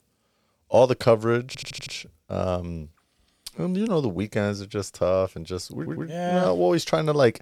all the coverage. Um, and, you know the weekends are just tough, and just we're, yeah. you know, we're always trying to like